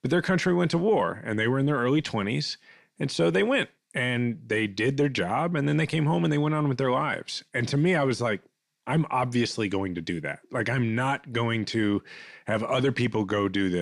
but their country went to war and they were in their early 20s. And so they went and they did their job and then they came home and they went on with their lives. And to me, I was like, I'm obviously going to do that. Like I'm not going to have other people go do